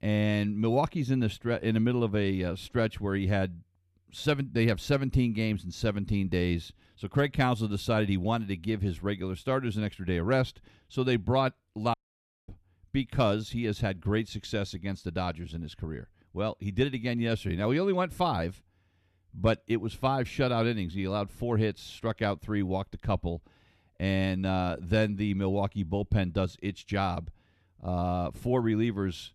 and Milwaukee's in the stre- in the middle of a uh, stretch where he had seven. They have seventeen games in seventeen days. So Craig Council decided he wanted to give his regular starters an extra day of rest. So they brought Lauer because he has had great success against the Dodgers in his career. Well, he did it again yesterday. Now he only went five. But it was five shutout innings. He allowed four hits, struck out three, walked a couple, and uh, then the Milwaukee bullpen does its job. Uh, four relievers